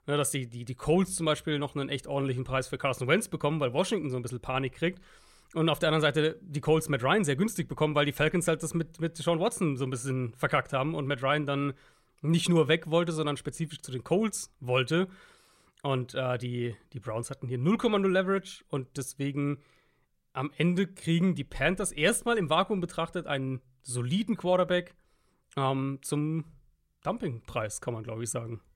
ja, dass die, die, die Colts zum Beispiel noch einen echt ordentlichen Preis für Carson Wentz bekommen, weil Washington so ein bisschen Panik kriegt. Und auf der anderen Seite die Coles Matt Ryan sehr günstig bekommen, weil die Falcons halt das mit, mit Sean Watson so ein bisschen verkackt haben und Matt Ryan dann nicht nur weg wollte, sondern spezifisch zu den Colts wollte. Und äh, die, die Browns hatten hier 0,0 Leverage und deswegen am Ende kriegen die Panthers erstmal im Vakuum betrachtet einen soliden Quarterback ähm, zum Dumpingpreis, kann man glaube ich sagen.